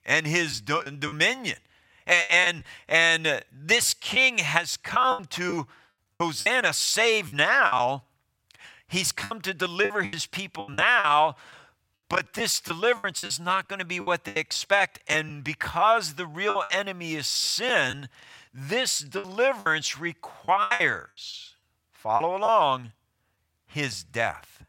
and his do- dominion. And, and and this king has come to Hosanna, save now. He's come to deliver his people now, but this deliverance is not going to be what they expect. And because the real enemy is sin, this deliverance requires follow along his death.